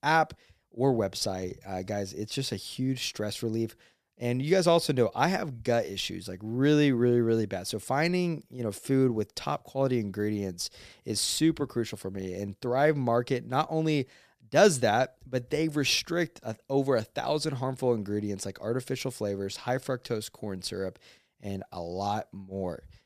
app or website uh, guys it's just a huge stress relief and you guys also know I have gut issues, like really, really, really bad. So finding you know food with top quality ingredients is super crucial for me. And Thrive Market not only does that, but they restrict a, over a thousand harmful ingredients like artificial flavors, high fructose corn syrup, and a lot more.